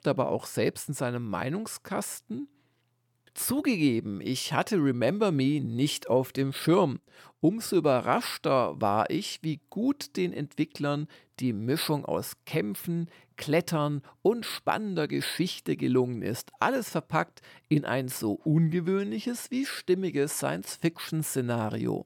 aber auch selbst in seinem Meinungskasten. Zugegeben, ich hatte Remember Me nicht auf dem Schirm. Umso überraschter war ich, wie gut den Entwicklern die Mischung aus Kämpfen, Klettern und spannender Geschichte gelungen ist. Alles verpackt in ein so ungewöhnliches wie stimmiges Science-Fiction-Szenario.